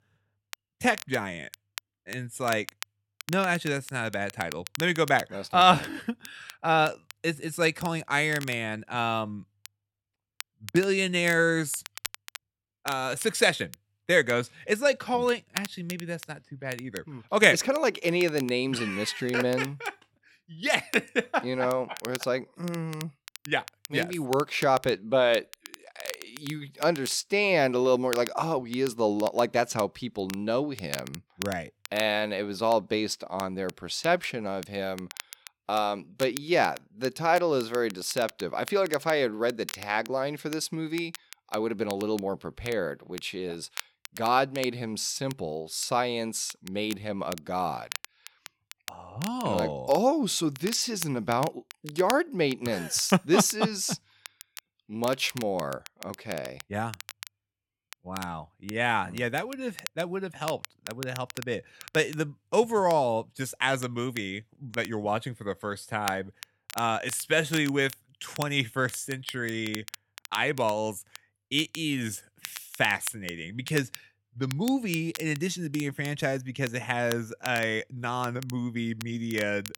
tech giant. And it's like, no, actually that's not a bad title. Let me go back. Uh, uh, it's, it's like calling Iron Man um, billionaires uh succession. There it goes. It's like calling, actually, maybe that's not too bad either. Okay. It's kind of like any of the names in Mystery Men. yeah. You know, where it's like, mm, yeah. Maybe yes. workshop it, but you understand a little more like, oh, he is the, like, that's how people know him. Right. And it was all based on their perception of him. Um, but yeah, the title is very deceptive. I feel like if I had read the tagline for this movie, I would have been a little more prepared, which is God made him simple, science made him a god. Oh. Like, oh, so this isn't about yard maintenance. This is much more. Okay. Yeah. Wow. Yeah, yeah. That would have that would have helped. That would have helped a bit. But the overall, just as a movie that you're watching for the first time, uh, especially with 21st century eyeballs, it is fascinating because the movie, in addition to being a franchise, because it has a non-movie media uh,